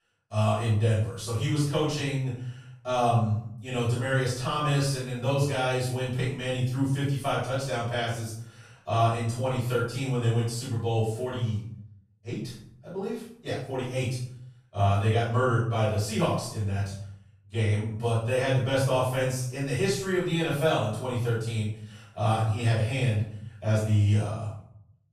uh, in Denver. So he was coaching, um, you know, Demarius Thomas and then those guys when Peyton Manny threw 55 touchdown passes uh, in 2013 when they went to Super Bowl 48, I believe. Yeah, 48. Uh, they got murdered by the Seahawks in that game, but they had the best offense in the history of the NFL in 2013, uh, and he had a hand as the uh,